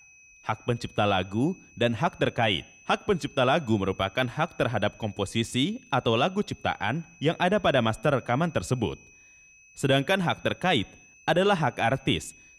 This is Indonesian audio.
hak pencipta lagu dan hak terkait. Hak pencipta lagu merupakan hak terhadap komposisi atau lagu ciptaan yang ada pada master rekaman tersebut. Sedangkan hak terkait adalah hak artis